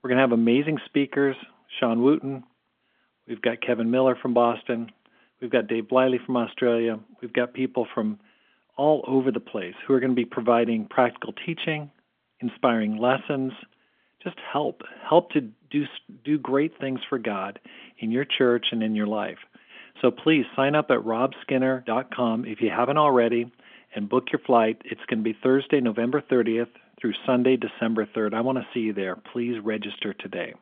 going to have amazing speakers Sean Wooten, we've got Kevin Miller from Boston, we've got Dave Bliley from Australia, we've got people from all over the place, who are going to be providing practical teaching, inspiring lessons, just help, help to do, do great things for God in your church and in your life. So please sign up at RobSkinner.com if you haven't already and book your flight. It's going to be Thursday, November 30th through Sunday, December 3rd. I want to see you there. Please register today.